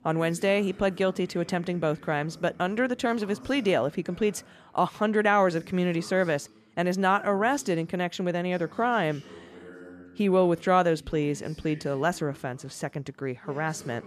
On Wednesday, he pled guilty to attempting both crimes, but under the terms of his plea deal, if he completes 100 hours of community service and is not arrested in connection with any other crime, he will withdraw those pleas and plead to the lesser offense of second degree harassment,